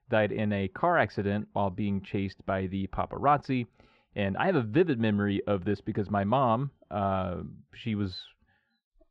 died in a car accident while being chased by the paparazzi, and I have a vivid memory of this because my mom, uh, she was